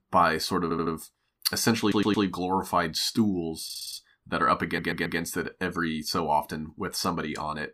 by sort of essentially glorified stools that are up against it every so often with somebody on it.